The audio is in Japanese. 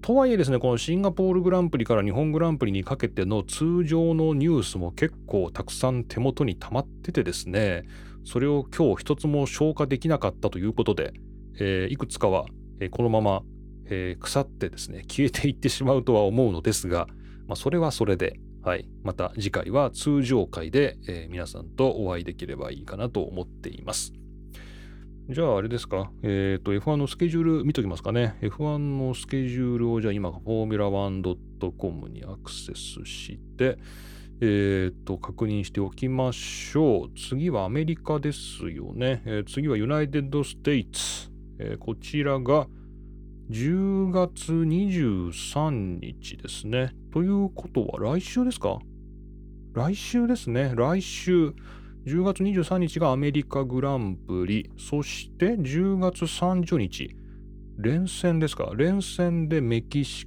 とはいえですね、このシンガポールグランプリから日本グランプリにかけての通常のニュースも結構たくさん手元に溜まっててですね、それを今日一つも消化できなかったということで、えー、いくつかはこのまま、えー、腐ってですね、消えていってしまうとは思うのですが、まあ、それはそれで、はい、また次回は通常回で皆さんとお会いできればいいかなと思っています。じゃああれですかえっ、ー、と F1 のスケジュール見ておきますかね。F1 のスケジュールをじゃあ今、フォーミュラ a 1 c o m にアクセスして、えっ、ー、と確認しておきましょう。次はアメリカですよね。えー、次はユナイテッドステイツ。えー、こちらが10月23日ですね。ということは来週ですか来週ですね。来週。10月23日がアメリカグランプリそして10月30日連戦ですか連戦でメキシ